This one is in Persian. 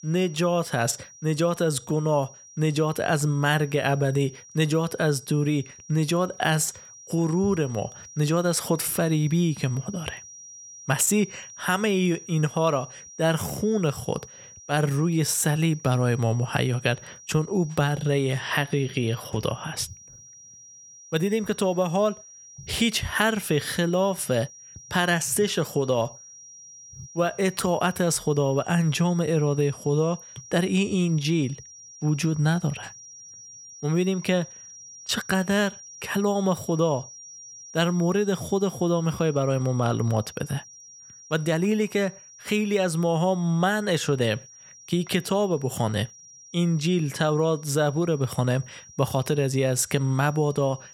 نجات هست نجات از گناه نجات از مرگ ابدی نجات از دوری نجات از غرور ما نجات از خود که ما داره مسیح همه اینها را در خون خود بر روی صلیب برای ما مهیا کرد چون او بره حقیقی خدا هست و دیدیم که تا به حال هیچ حرف خلاف پرستش خدا و اطاعت از خدا و انجام اراده خدا در این انجیل وجود نداره ما که چقدر کلام خدا در مورد خود خدا میخوای برای ما معلومات بده و دلیلی که خیلی از ماها منع شده که ای کتاب بخونه انجیل تورات زبور بخونم به خاطر از است که مبادا